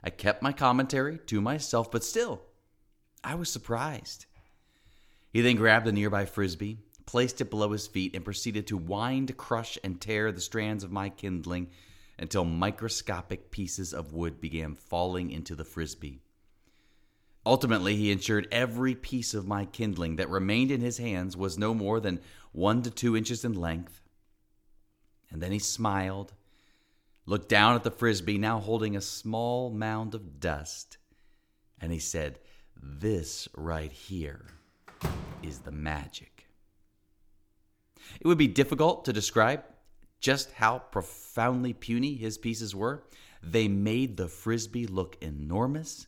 I kept my commentary to myself, but still, I was surprised. He then grabbed a the nearby frisbee. Placed it below his feet and proceeded to wind, crush, and tear the strands of my kindling until microscopic pieces of wood began falling into the frisbee. Ultimately, he ensured every piece of my kindling that remained in his hands was no more than one to two inches in length. And then he smiled, looked down at the frisbee, now holding a small mound of dust, and he said, This right here is the magic. It would be difficult to describe just how profoundly puny his pieces were. They made the Frisbee look enormous,